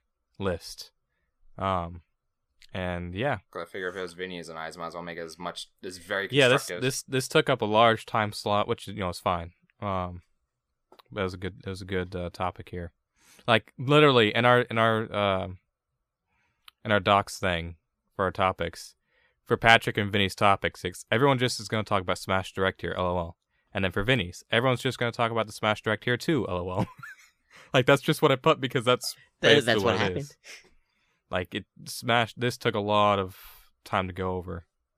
list Um. And yeah, I figure if it was Vinnie's and I might as well make it as much as very. Yeah, this, this, this took up a large time slot, which you know it's fine. Um, but it was a good it was a good uh, topic here, like literally in our in our um, uh, in our docs thing for our topics, for Patrick and Vinny's topics, it's, everyone just is going to talk about Smash Direct here, lol. And then for Vinny's, everyone's just going to talk about the Smash Direct here too, lol. like that's just what I put because that's that's, that's what it happened. Is. Like it smashed. This took a lot of time to go over,